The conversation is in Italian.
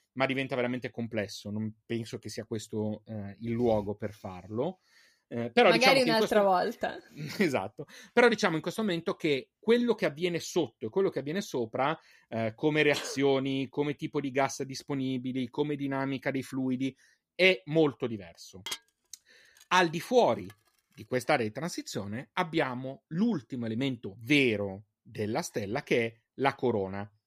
ma diventa veramente complesso, non penso che sia questo eh, il luogo per farlo. Eh, però magari diciamo un'altra questo... volta esatto però diciamo in questo momento che quello che avviene sotto e quello che avviene sopra eh, come reazioni come tipo di gas disponibili come dinamica dei fluidi è molto diverso al di fuori di quest'area di transizione abbiamo l'ultimo elemento vero della stella che è la corona